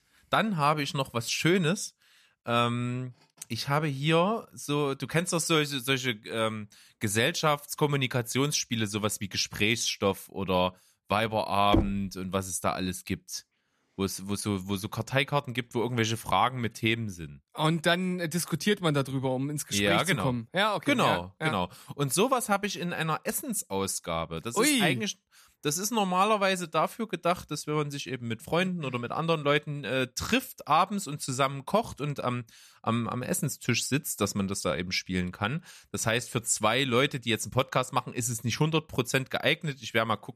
dann habe ich noch was Schönes. Ähm, ich habe hier so, du kennst doch solche, solche ähm, Gesellschaftskommunikationsspiele, sowas wie Gesprächsstoff oder Weiberabend und was es da alles gibt wo es so, so Karteikarten gibt, wo irgendwelche Fragen mit Themen sind. Und dann äh, diskutiert man darüber, um ins Gespräch ja, genau. zu kommen. Ja, okay. genau. Ja. Genau. Und sowas habe ich in einer Essensausgabe. Das Ui. ist eigentlich. Das ist normalerweise dafür gedacht, dass wenn man sich eben mit Freunden oder mit anderen Leuten äh, trifft abends und zusammen kocht und am, am, am Essenstisch sitzt, dass man das da eben spielen kann. Das heißt, für zwei Leute, die jetzt einen Podcast machen, ist es nicht 100% geeignet. Ich werde mal